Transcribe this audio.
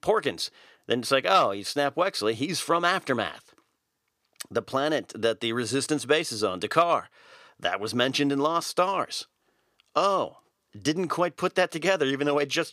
Porkins. Then it's like, oh, he's Snap Wexley. He's from Aftermath, the planet that the Resistance base is on, Dakar. That was mentioned in Lost Stars. Oh, didn't quite put that together, even though I